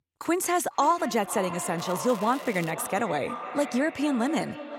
quince has all the jet-setting essentials you'll want for your next getaway like european linen